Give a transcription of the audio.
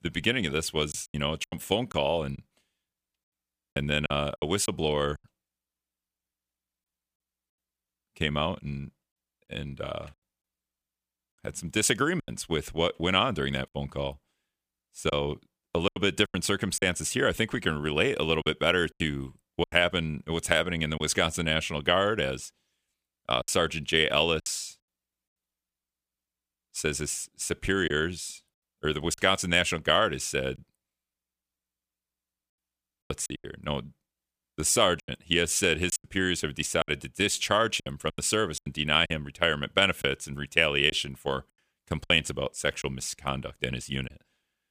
the beginning of this was, you know, a Trump phone call and and then uh, a whistleblower came out and and uh, had some disagreements with what went on during that phone call so a little bit different circumstances here i think we can relate a little bit better to what happened what's happening in the wisconsin national guard as uh, sergeant j ellis says his superiors or the wisconsin national guard has said let's see here no the sergeant, he has said, his superiors have decided to discharge him from the service and deny him retirement benefits in retaliation for complaints about sexual misconduct in his unit.